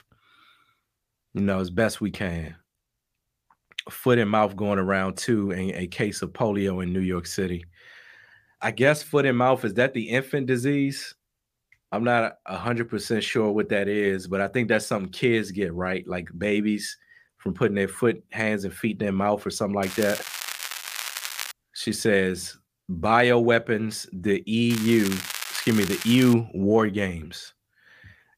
You know, as best we can. Foot and mouth going around too, and a case of polio in New York City. I guess foot and mouth is that the infant disease. I'm not 100% sure what that is, but I think that's something kids get, right? Like babies from putting their foot, hands, and feet in their mouth or something like that. She says, Bioweapons, the EU, excuse me, the EU war games.